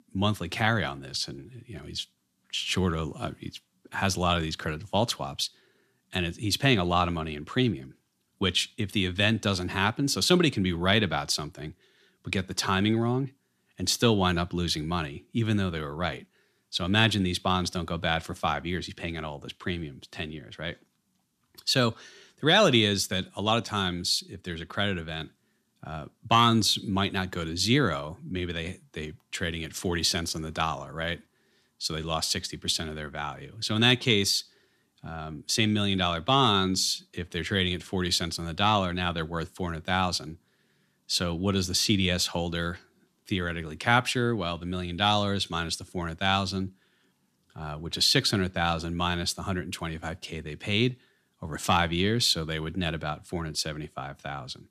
monthly carry on this?" And you know, he's short. of uh, He has a lot of these credit default swaps. And he's paying a lot of money in premium, which if the event doesn't happen, so somebody can be right about something, but get the timing wrong, and still wind up losing money, even though they were right. So imagine these bonds don't go bad for five years. He's paying out all this premiums ten years, right? So the reality is that a lot of times, if there's a credit event, uh, bonds might not go to zero. Maybe they they're trading at forty cents on the dollar, right? So they lost sixty percent of their value. So in that case. Same million dollar bonds, if they're trading at 40 cents on the dollar, now they're worth 400,000. So, what does the CDS holder theoretically capture? Well, the million dollars minus the 400,000, which is 600,000 minus the 125K they paid over five years. So, they would net about 475,000.